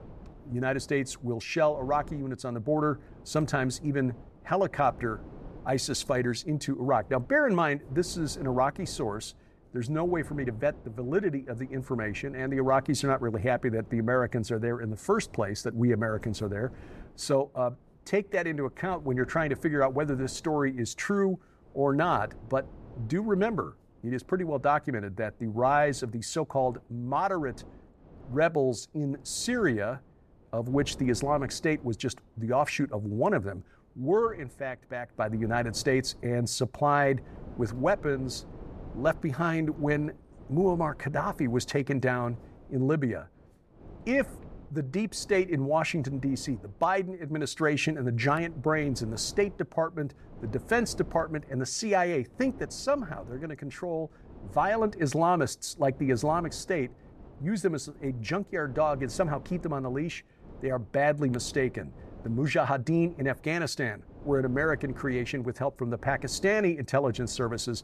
United States will shell Iraqi units on the border, sometimes even helicopter. ISIS fighters into Iraq. Now, bear in mind, this is an Iraqi source. There's no way for me to vet the validity of the information, and the Iraqis are not really happy that the Americans are there in the first place, that we Americans are there. So uh, take that into account when you're trying to figure out whether this story is true or not. But do remember, it is pretty well documented that the rise of the so called moderate rebels in Syria, of which the Islamic State was just the offshoot of one of them, Were in fact backed by the United States and supplied with weapons left behind when Muammar Gaddafi was taken down in Libya. If the deep state in Washington, D.C., the Biden administration, and the giant brains in the State Department, the Defense Department, and the CIA think that somehow they're going to control violent Islamists like the Islamic State, use them as a junkyard dog, and somehow keep them on the leash, they are badly mistaken. The Mujahideen in Afghanistan were an American creation with help from the Pakistani intelligence services,